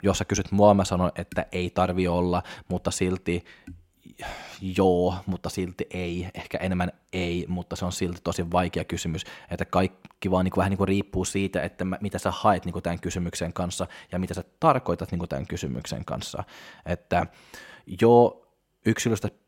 jos sä kysyt mua, mä sanon, että ei tarvi olla, mutta silti joo, mutta silti ei, ehkä enemmän ei, mutta se on silti tosi vaikea kysymys, että kaikki vaan niin kuin, vähän niin kuin riippuu siitä, että mitä sä haet niin kuin tämän kysymyksen kanssa ja mitä sä tarkoitat niin kuin tämän kysymyksen kanssa, että joo, Yksilöstä